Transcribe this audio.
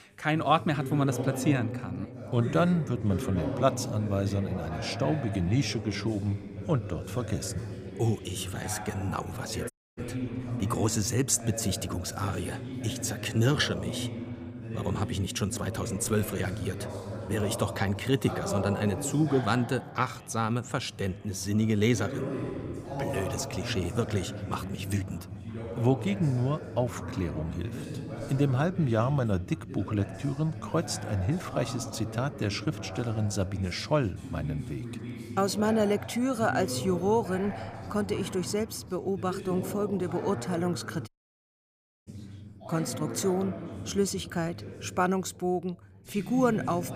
keinen Ort mehr hat, wo man das platzieren kann. Und dann wird man von den Platzanweisern in eine staubige Nische geschoben und dort vergessen. Oh, ich weiß genau, was jetzt kommt. Die große Selbstbezichtigungsarie. Ich zerknirsche mich. Warum habe ich nicht schon 2012 reagiert? Wäre ich doch kein Kritiker, sondern eine zugewandte, achtsame, verständnissinnige Leserin. Blödes Klischee, wirklich, macht mich wütend. Wogegen nur Aufklärung hilft. In dem halben Jahr meiner Dickbuchlektüren kreuzt ein hilfreiches Zitat der Schriftstellerin Sabine Scholl meinen Weg. Aus meiner Lektüre als Jurorin konnte ich durch Selbstbeobachtung folgende Beurteilungskriterien ableiten: Konstruktion, Schlüssigkeit, Spannungsbogen.